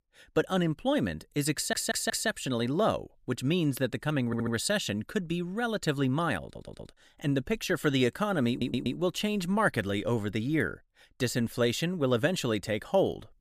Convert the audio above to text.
But unemployment is exceptionally low, which means that the coming recession could be relatively mild, and the picture for the economy will change markedly over the year. Disinflation will eventually take hold.